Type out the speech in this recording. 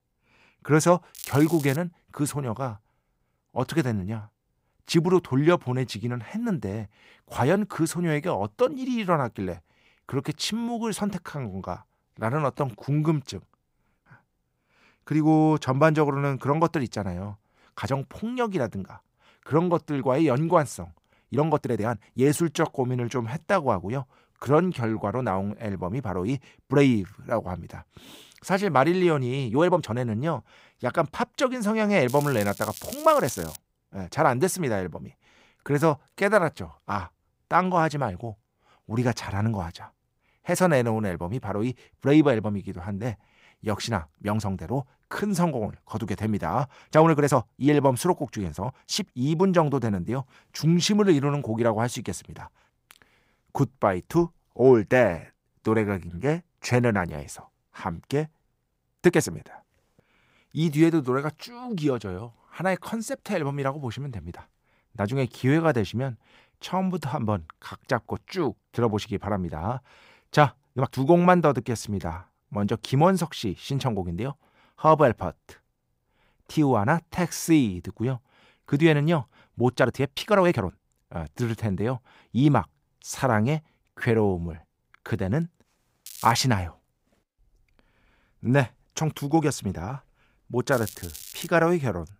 그래서 결국에는 그 소녀가 어떻게 됐느냐. 집으로 돌려보내지기는 했는데 과연 그 소녀에게 어떤 일이 일어났길래 그렇게 침묵을 선택한 건가? 라는 어떤 궁금증. 그리고 전반적으로는 그런 것들 있잖아요. 가정폭력이라든가 그런 것들과의 연관성 이런 것들에 대한 예술적 고민을 좀 했다고 하고요. 그런 결과로 나온 앨범이 바로 이 브레이브라고 합니다. 사실 마릴리언이 이 앨범 전에는요. 약간 팝적인 성향의 앨범을 내놨다가 폭망을 했어요. 네, 잘 안됐습니다. 앨범이. 그래서 깨달았죠. 아딴거 하지 말고. 우리가 잘하는 거하자 해서 내놓은 앨범이 바로 이 브레이브 앨범이기도 한데 역시나 명성대로 큰 성공을 거두게 됩니다. 자, 오늘 그래서 이 앨범 수록곡 중에서 12분 정도 되는데요. 중심을 이루는 곡이라고 할수 있겠습니다. 굿바이 투올댓 노래가 긴게 죄는 아니야 해서 함께 듣겠습니다. 이 뒤에도 노래가 쭉 이어져요. 하나의 컨셉트 앨범이라고 보시면 됩니다. 나중에 기회가 되시면 처음부터 한번 각 잡고 쭉 들어보시기 바랍니다. 자, 음악 두 곡만 더 듣겠습니다. 먼저 김원석 씨 신청곡인데요. 허브알파트, 티오아나 택스이듣고요그 뒤에는요. 모짜르트의 피가로의 결혼 아, 들을 텐데요. 이막 사랑의 괴로움을 그대는 아시나요? 네, 총두 곡이었습니다. 모짜르트 피가로의 결혼,